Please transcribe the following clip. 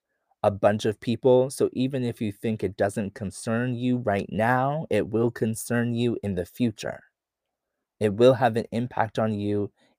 a bunch of people. So, even if you think it doesn't concern you right now, it will concern you in the future. It will have an impact on you